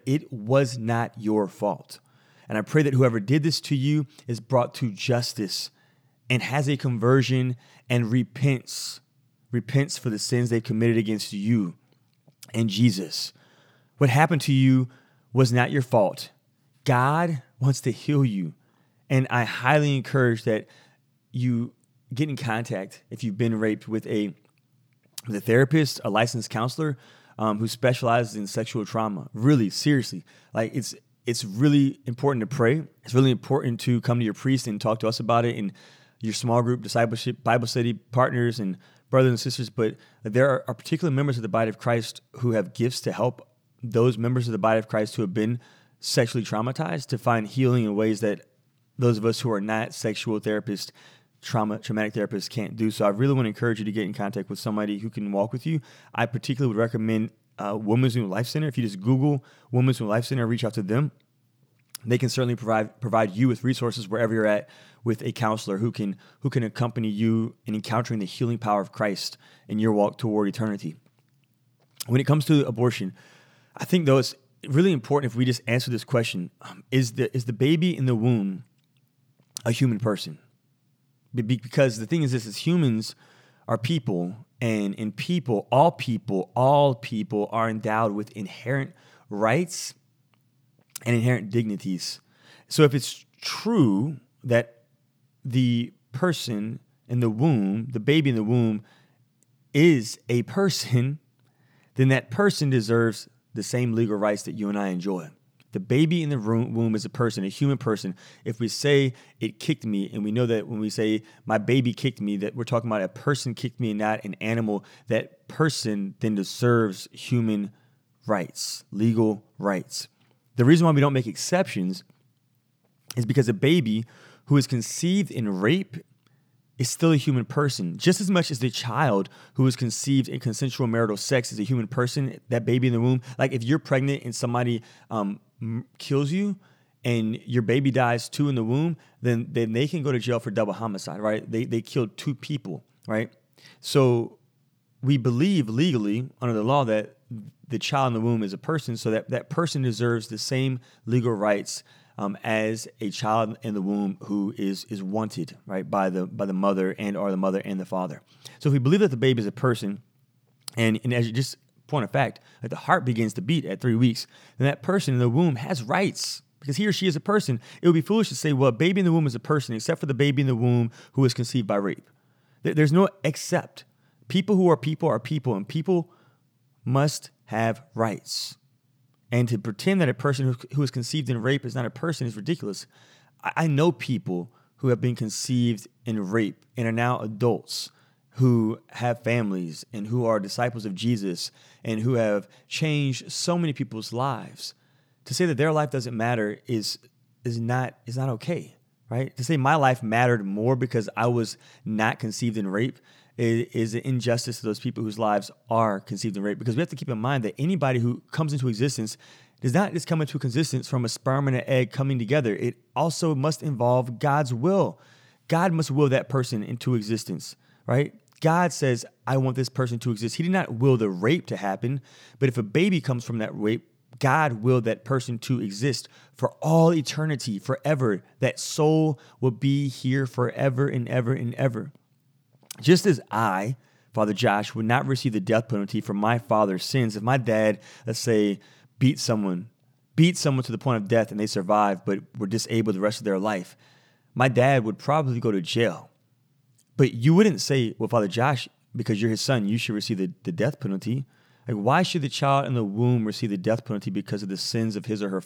it was not your fault. And I pray that whoever did this to you is brought to justice and has a conversion and repents repents for the sins they committed against you and jesus what happened to you was not your fault god wants to heal you and i highly encourage that you get in contact if you've been raped with a, with a therapist a licensed counselor um, who specializes in sexual trauma really seriously like it's it's really important to pray it's really important to come to your priest and talk to us about it and your small group, discipleship, Bible study partners, and brothers and sisters, but there are particular members of the body of Christ who have gifts to help those members of the body of Christ who have been sexually traumatized to find healing in ways that those of us who are not sexual therapists, trauma, traumatic therapists can't do. So I really want to encourage you to get in contact with somebody who can walk with you. I particularly would recommend uh, Women's New Life Center. If you just Google Women's New Life Center, reach out to them they can certainly provide, provide you with resources wherever you're at with a counselor who can, who can accompany you in encountering the healing power of christ in your walk toward eternity when it comes to abortion i think though it's really important if we just answer this question um, is, the, is the baby in the womb a human person Be, because the thing is this is humans are people and, and people all people all people are endowed with inherent rights and inherent dignities. So, if it's true that the person in the womb, the baby in the womb, is a person, then that person deserves the same legal rights that you and I enjoy. The baby in the womb is a person, a human person. If we say it kicked me, and we know that when we say my baby kicked me, that we're talking about a person kicked me and not an animal, that person then deserves human rights, legal rights the reason why we don't make exceptions is because a baby who is conceived in rape is still a human person just as much as the child who is conceived in consensual marital sex is a human person that baby in the womb like if you're pregnant and somebody um, m- kills you and your baby dies too in the womb then, then they can go to jail for double homicide right they, they killed two people right so we believe legally under the law that the child in the womb is a person, so that, that person deserves the same legal rights um, as a child in the womb who is, is wanted right by the, by the mother and or the mother and the father. So if we believe that the baby is a person, and, and as you just point a fact, that like the heart begins to beat at three weeks, then that person in the womb has rights because he or she is a person. It would be foolish to say, well, a baby in the womb is a person, except for the baby in the womb who is conceived by rape. There's no except. People who are people are people, and people must have rights. And to pretend that a person who was conceived in rape is not a person is ridiculous. I, I know people who have been conceived in rape and are now adults who have families and who are disciples of Jesus and who have changed so many people's lives. To say that their life doesn't matter is, is, not, is not okay, right? To say my life mattered more because I was not conceived in rape. Is an injustice to those people whose lives are conceived in rape. Because we have to keep in mind that anybody who comes into existence does not just come into existence from a sperm and an egg coming together. It also must involve God's will. God must will that person into existence. Right? God says, "I want this person to exist." He did not will the rape to happen, but if a baby comes from that rape, God will that person to exist for all eternity, forever. That soul will be here forever and ever and ever. Just as I, Father Josh, would not receive the death penalty for my father's sins, if my dad, let's say, beat someone, beat someone to the point of death and they survived but were disabled the rest of their life, my dad would probably go to jail. But you wouldn't say, well, Father Josh, because you're his son, you should receive the, the death penalty. Like, why should the child in the womb receive the death penalty because of the sins of his or her